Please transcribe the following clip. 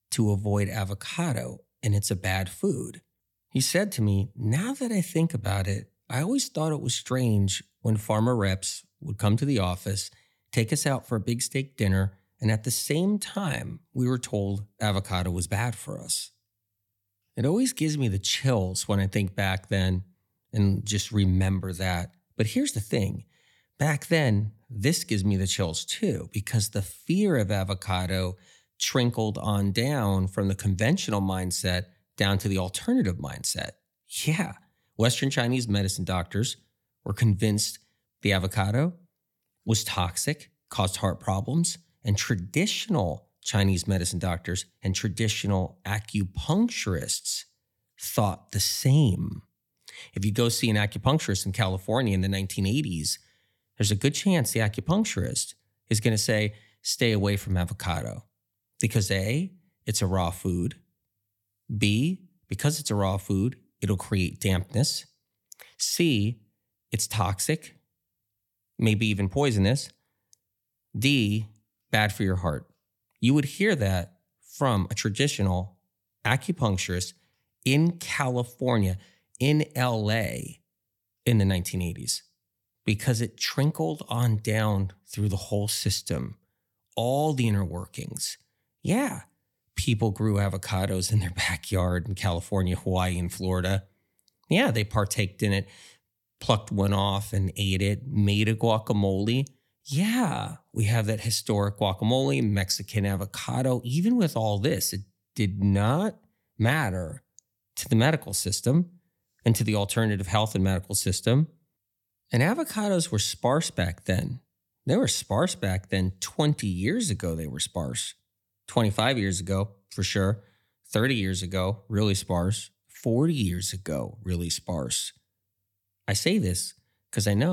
to avoid avocado and it's a bad food. he said to me now that i think about it i always thought it was strange when farmer reps would come to the office take us out for a big steak dinner and at the same time we were told avocado was bad for us it always gives me the chills when i think back then and just remember that but here's the thing back then this gives me the chills too because the fear of avocado trickled on down from the conventional mindset down to the alternative mindset yeah western chinese medicine doctors were convinced the avocado was toxic caused heart problems and traditional Chinese medicine doctors and traditional acupuncturists thought the same. If you go see an acupuncturist in California in the 1980s, there's a good chance the acupuncturist is gonna say, stay away from avocado because A, it's a raw food. B, because it's a raw food, it'll create dampness. C, it's toxic, maybe even poisonous. D, Bad for your heart. You would hear that from a traditional acupuncturist in California, in LA, in the 1980s, because it trinkled on down through the whole system, all the inner workings. Yeah, people grew avocados in their backyard in California, Hawaii, and Florida. Yeah, they partaked in it, plucked one off and ate it, made a guacamole. Yeah, we have that historic guacamole, Mexican avocado. Even with all this, it did not matter to the medical system and to the alternative health and medical system. And avocados were sparse back then. They were sparse back then. 20 years ago, they were sparse. 25 years ago, for sure. 30 years ago, really sparse. 40 years ago, really sparse. I say this because I